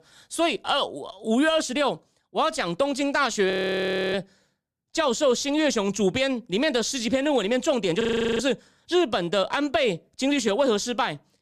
，所以呃，五月二十六我要讲东京大学教授新月雄主编里面的十几篇论文里面重点就是日本的安倍经济学为何失败